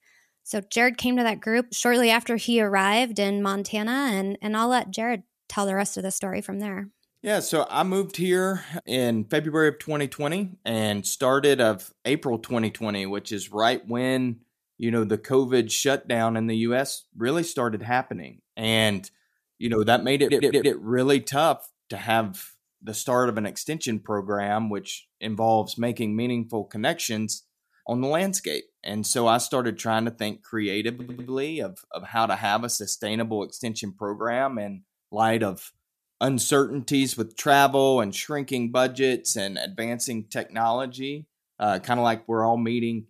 So, Jared came to that group shortly after he arrived in Montana, and, and I'll let Jared tell the rest of the story from there yeah so i moved here in february of 2020 and started of april 2020 which is right when you know the covid shutdown in the us really started happening and you know that made it really tough to have the start of an extension program which involves making meaningful connections on the landscape and so i started trying to think creatively of, of how to have a sustainable extension program in light of uncertainties with travel and shrinking budgets and advancing technology, uh, kind of like we're all meeting